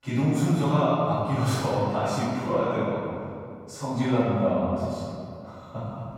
기둥 순서가 바뀌어서 다시 풀어야 돼요 성질납니다 썼어